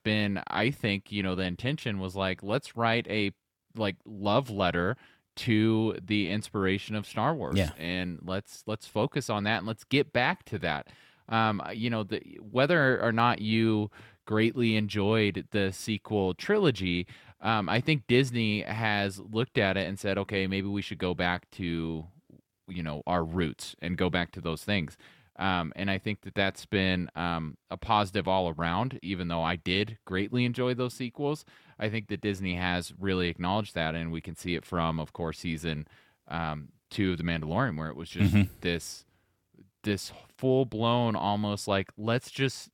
been I think, you know, the intention was like let's write a like love letter to the inspiration of Star Wars yeah. and let's let's focus on that and let's get back to that. Um you know, the whether or not you Greatly enjoyed the sequel trilogy. Um, I think Disney has looked at it and said, "Okay, maybe we should go back to, you know, our roots and go back to those things." Um, and I think that that's been um, a positive all around. Even though I did greatly enjoy those sequels, I think that Disney has really acknowledged that, and we can see it from, of course, season um, two of the Mandalorian, where it was just mm-hmm. this, this full blown, almost like let's just